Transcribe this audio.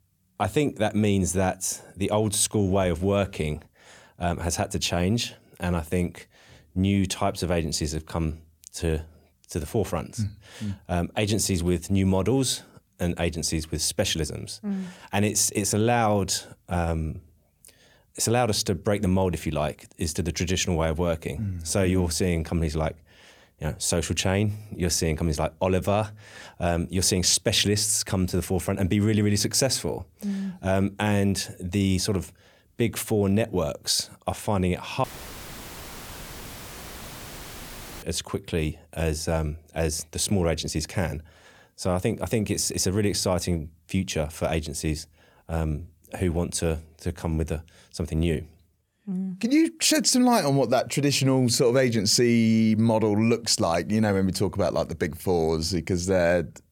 I think that means that the old school way of working um, has had to change, and I think new types of agencies have come to, to the forefront. Mm-hmm. Um, agencies with new models. And agencies with specialisms. Mm. And it's, it's allowed um, it's allowed us to break the mold, if you like, is to the traditional way of working. Mm. So mm. you're seeing companies like you know, Social Chain, you're seeing companies like Oliver, um, you're seeing specialists come to the forefront and be really, really successful. Mm. Um, and the sort of big four networks are finding it hard as quickly as, um, as the smaller agencies can. So I think I think it's it's a really exciting future for agencies um, who want to to come with a, something new. Mm. Can you shed some light on what that traditional sort of agency model looks like, you know, when we talk about like the big fours, because they're